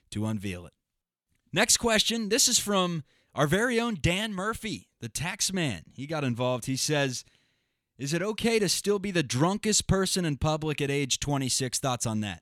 to unveil it next question this is from our very own dan murphy the tax man he got involved he says is it okay to still be the drunkest person in public at age twenty six thoughts on